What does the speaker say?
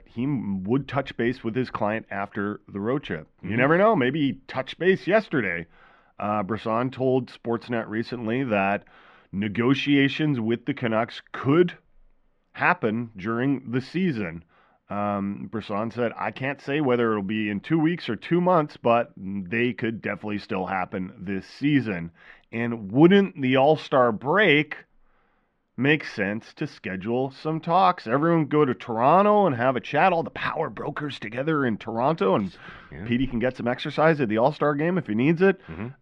he would touch base with his client after the road trip. Mm-hmm. You never know. Maybe he touched base yesterday. Uh, Brisson told Sportsnet recently that negotiations with the Canucks could happen during the season. Um, Brisson said, "I can't say whether it'll be in two weeks or two months, but they could definitely still happen this season. And wouldn't the All Star break make sense to schedule some talks? Everyone go to Toronto and have a chat. All the power brokers together in Toronto, and yeah. Petey can get some exercise at the All Star game if he needs it.